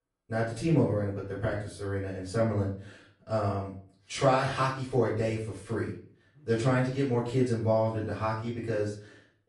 not the team over arena, but their practice arena in Summerlin, um, try hockey for a day for free. They're trying to get more kids involved into hockey because